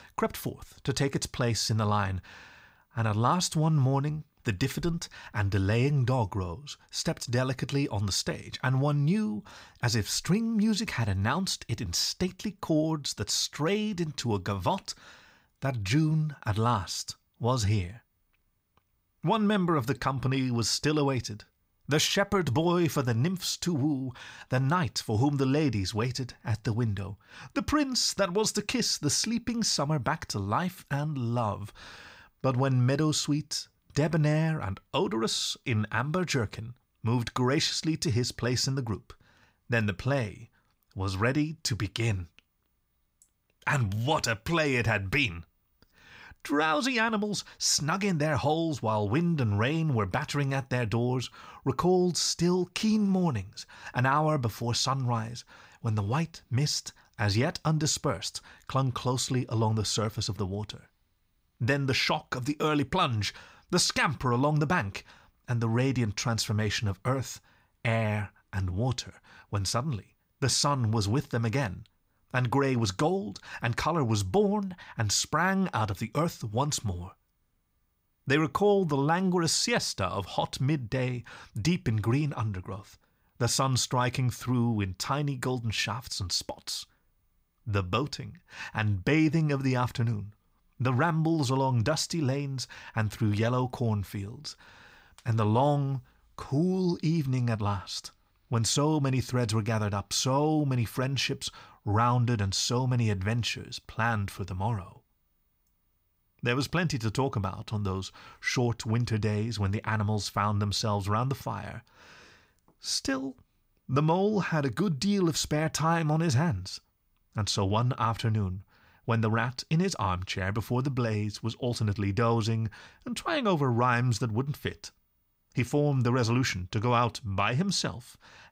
crept forth to take its place in the line, and at last one morning the diffident and delaying Dog Rose stepped delicately on the stage, and one knew, as if string music had announced it in stately chords that strayed into a gavotte, that June at last was here. One member of the company was still awaited. The shepherd boy for the nymphs to woo, the knight for whom the ladies waited at the window, the prince that was to kiss the sleeping summer back to life and love. But when Meadowsweet, debonair and odorous in amber jerkin, moved graciously to his place in the group, then the play was ready to begin. And what a play it had been! Drowsy animals, snug in their holes while wind and rain were battering at their doors, recalled still keen mornings, an hour before sunrise, when the white mist, as yet undispersed, clung closely along the surface of the water. Then the shock of the early plunge, the scamper along the bank, and the radiant transformation of earth, air, and water, when suddenly the sun was with them again. And grey was gold, and colour was born and sprang out of the earth once more. They recalled the languorous siesta of hot midday, deep in green undergrowth, the sun striking through in tiny golden shafts and spots, the boating and bathing of the afternoon, the rambles along dusty lanes and through yellow cornfields, and the long, cool evening at last. When so many threads were gathered up, so many friendships rounded, and so many adventures planned for the morrow. There was plenty to talk about on those short winter days when the animals found themselves round the fire. Still, the mole had a good deal of spare time on his hands, and so one afternoon, when the rat in his armchair before the blaze was alternately dozing and trying over rhymes that wouldn't fit, he formed the resolution to go out by himself